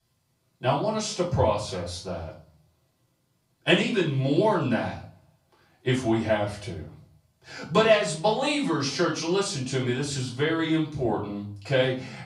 Now, I want us to process that and even mourn that if we have to. But as believers, church, listen to me, this is very important, okay?